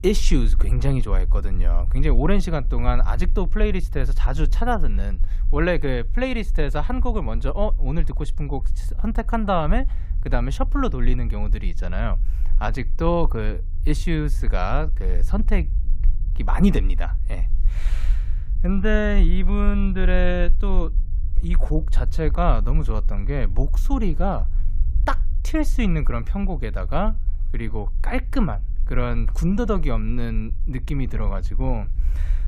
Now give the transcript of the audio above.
i s s u 굉장히 좋아했거든요. 굉장히 오랜 시간 동안 아직도 플레이리스트에서 자주 찾아듣는, 원래 그 플레이리스트에서 한 곡을 먼저, 어, 오늘 듣고 싶은 곡 선택한 다음에, 그 다음에 셔플로 돌리는 경우들이 있잖아요. 아직도 그 i s s u 가그 선택이 많이 됩니다. 예. 근데 이분들의 또이곡 자체가 너무 좋았던 게 목소리가 딱튈수 있는 그런 편곡에다가, 그리고 깔끔한, 그런 군더더기 없는 느낌이 들어가지고